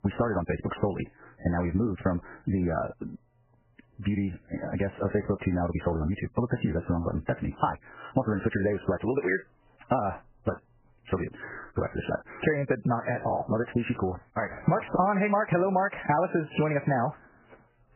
we started on Facebook solely. And now we have moved from the uh, beauty... Yeah, I guess, of Facebook to now it'll be solely on YouTube. Oh, look, that's you. That's the wrong button. That's me. Hi. I'm also running Switcher today, which is why it's a little bit weird. Uh, but so be it. Go back to this shot. Carrie said not at all. Love it. See, she's cool. All right. Mark's oh. on. Hey, Mark. Hello, Mark. It. Alice is joining us now.